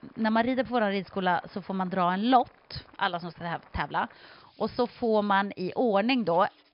när man rider på vår ridskola så får man dra en lott, alla som ska tävla. Och så får man i ordning då,